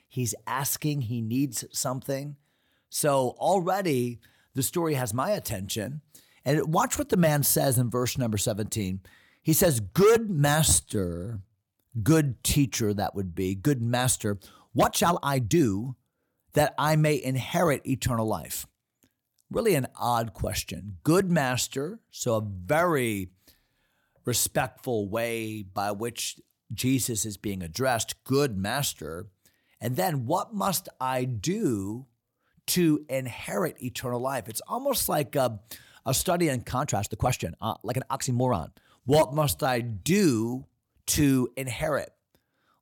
He's asking, he needs something. So already the story has my attention. And watch what the man says in verse number 17. He says, Good master, good teacher, that would be good master, what shall I do that I may inherit eternal life? Really an odd question. Good master, so a very respectful way by which jesus is being addressed good master and then what must i do to inherit eternal life it's almost like a, a study in contrast to the question uh, like an oxymoron what must i do to inherit